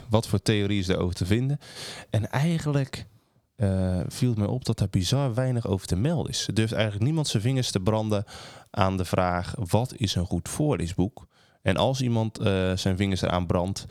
Wat voor theorie is er over te vinden? En eigenlijk... Uh, viel me op dat er bizar weinig over te melden is. Er durft eigenlijk niemand zijn vingers te branden aan de vraag: wat is een goed voorleesboek? En als iemand uh, zijn vingers eraan brandt,